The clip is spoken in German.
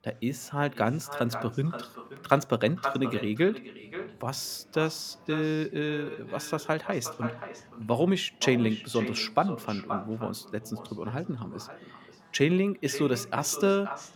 da ist halt ganz transparent transparent drinne geregelt was das, äh, äh, was das halt heißt. Und warum ich Chainlink besonders spannend fand und wo wir uns letztens drüber unterhalten haben, ist, Chainlink ist so das erste,